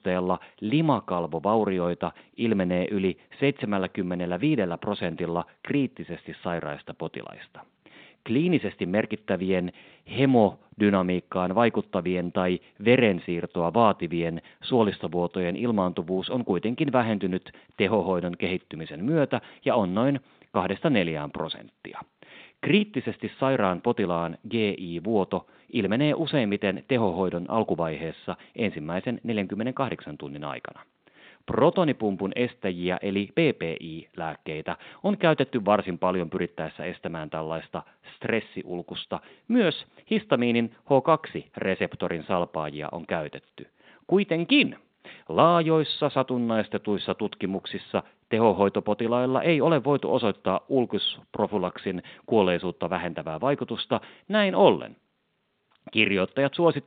limakalvovaurioita ilmenee yli 75 prosentilla kriittisesti sairaista potilaista. Kliinisesti merkittävien hemodynamiikkaan vaikuttavien tai verensiirtoa vaativien suolistovuotojen ilmaantuvuus on kuitenkin vähentynyt tehohoidon kehittymisen myötä ja on noin 2 prosenttia. Kriittisesti sairaan potilaan GI-vuoto ilmenee useimmiten tehohoidon alkuvaiheessa ensimmäisen 48 tunnin aikana. Protonipumpun estäjiä eli PPI-lääkkeitä on käytetty varsin paljon pyrittäessä estämään tällaista stressiulkusta. Myös histamiinin H2-reseptorin salpaajia on käytetty. Kuitenkin laajoissa satunnaistetuissa tutkimuksissa tehohoitopotilailla ei ole voitu osoittaa ulkusprofilaksin kuolleisuutta vähentävää vaikutusta. Näin ollen Kirjoittajat